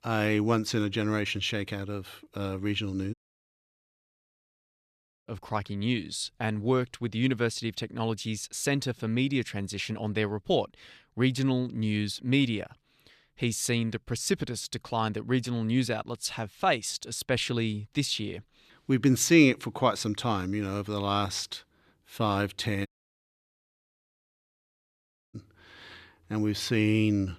a once in a generation shakeout of uh, regional news. of Crikey News and worked with the University of Technology's Centre for Media Transition on their report, Regional News Media. He's seen the precipitous decline that regional news outlets have faced, especially this year. We've been seeing it for quite some time, you know, over the last five, ten, consolidation and we've seen,